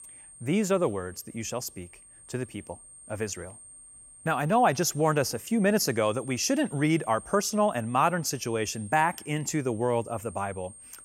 These are the words that you shall speak to the people of Israel. Now, I know I just warned us a few minutes ago that we shouldn't read our personal and modern situation back into the world of the Bible,